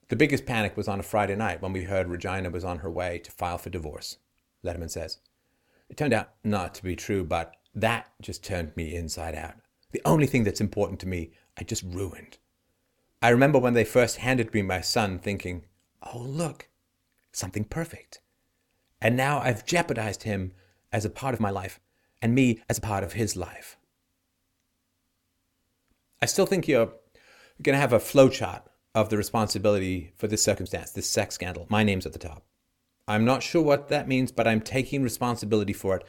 The biggest panic was on a Friday night when we heard Regina was on her way to file for divorce, Letterman says. It turned out not to be true, but that just turned me inside out. The only thing that's important to me, I just ruined. I remember when they first handed me my son thinking, oh, look, something perfect. And now I've jeopardized him as a part of my life and me as a part of his life. I still think you're going to have a flowchart. Of the responsibility for this circumstance, this sex scandal, my name's at the top. I'm not sure what that means, but I'm taking responsibility for it,